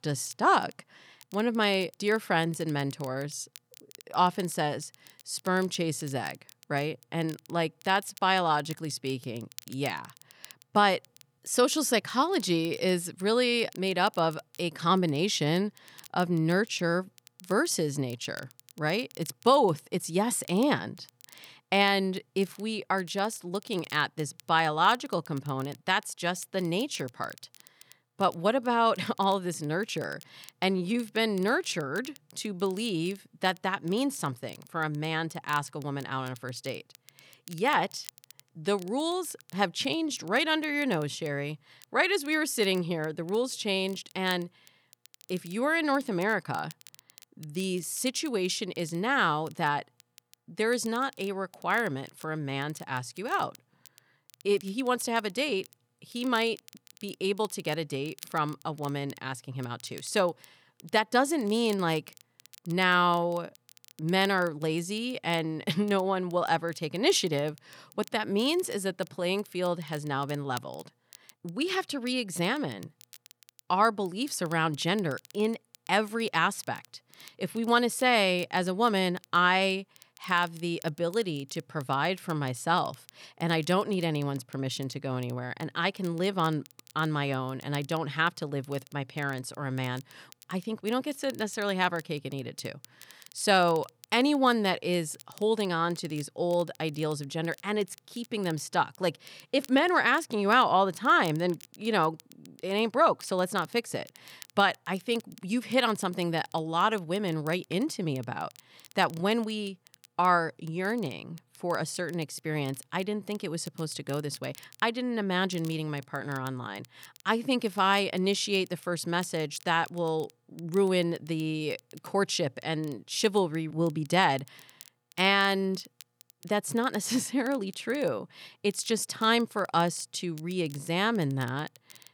us stuck. One of my dear friends and mentors often says, Sperm chases egg, right? And like that's biologically speaking, yeah. But social psychology is really made up of a combination of nurture versus nature, right? It's both, it's yes and and if we are just looking at this biological component that's just the nature part but what about all of this nurture and you've been nurtured to believe that that means something for a man to ask a woman out on a first date yet the rules have changed right under your nose sherry right as we were sitting here the rules changed and if you're in north america the situation is now that there is not a requirement for a man to ask you out. If he wants to have a date, he might be able to get a date from a woman asking him out too. So that doesn't mean like now men are lazy and no one will ever take initiative. What that means is that the playing field has now been leveled. We have to reexamine our beliefs around gender in every aspect. If we want to say as a woman, I have the ability to provide for myself and I don't need anyone's permission to go anywhere and I can live on on my own and I don't have to live with my parents or a man. I think we don't get to necessarily have our cake and eat it too. So anyone that is holding on to these old ideals of gender and it's keeping them stuck. Like if men were asking you out all the time then you know it ain't broke so let's not fix it. But I think you've hit on something that a lot of women write into me about that when we are yearning for a certain experience. I didn't think it was supposed to go this way. I didn't imagine meeting my partner online. I think if I initiate the first message, that will ruin the courtship and chivalry will be dead. And that's not necessarily true. It's just time for us to re examine that.